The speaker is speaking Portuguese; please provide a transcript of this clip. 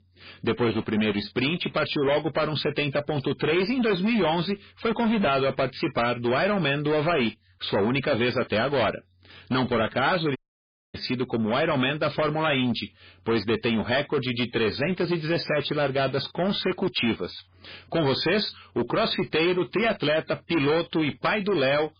Depois do primeiro sprint, partiu logo para um 70.3 e em 2011 foi convidado a participar do Ironman do Havaí, sua única vez até agora. Não por acaso, ele conhecido como o Ironman da Fórmula Indy, pois detém o recorde de 317 largadas consecutivas. Com vocês, o crossfiteiro, triatleta, piloto e pai do Léo,